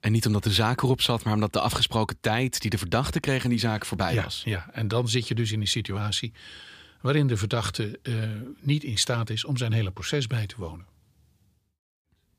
En niet omdat de zaak erop zat, maar omdat de afgesproken tijd die de verdachte kreeg in die zaak voorbij was. Ja, ja. en dan zit je dus in een situatie waarin de verdachte uh, niet in staat is om zijn hele proces bij te wonen.